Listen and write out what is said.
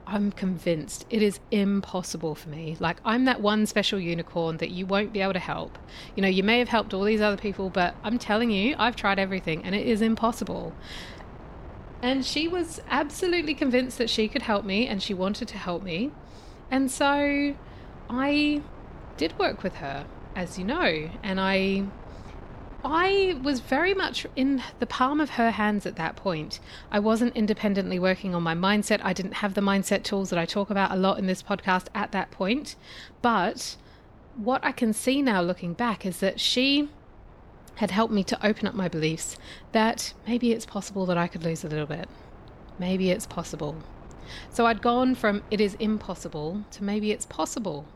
I'm convinced it is impossible for me. Like, I'm that one special unicorn that you won't be able to help. You know, you may have helped all these other people, but I'm telling you, I've tried everything and it is impossible. And she was absolutely convinced that she could help me and she wanted to help me. And so I did work with her, as you know, and I. I was very much in the palm of her hands at that point. I wasn't independently working on my mindset. I didn't have the mindset tools that I talk about a lot in this podcast at that point. But what I can see now looking back is that she had helped me to open up my beliefs that maybe it's possible that I could lose a little bit. Maybe it's possible. So I'd gone from it is impossible to maybe it's possible.